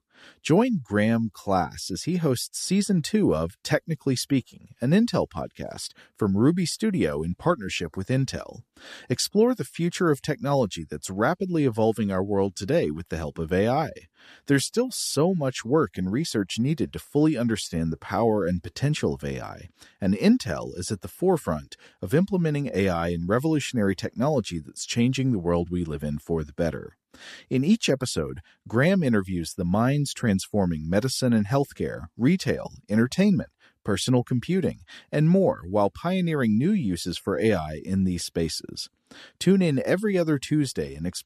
Join Graham Class as he hosts season two of Technically Speaking, an Intel podcast from Ruby Studio in partnership with Intel. Explore the future of technology that's rapidly evolving our world today with the help of AI. There's still so much work and research needed to fully understand the power and potential of AI, and Intel is at the forefront of implementing AI in revolutionary technology that's changing the world we live in for the better. In each episode, Graham interviews the minds transforming medicine and healthcare, retail, entertainment, personal computing, and more, while pioneering new uses for AI in these spaces. Tune in every other Tuesday and